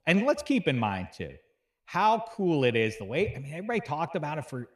And let's keep in mind too, how cool it is the way, I mean, everybody talked about it for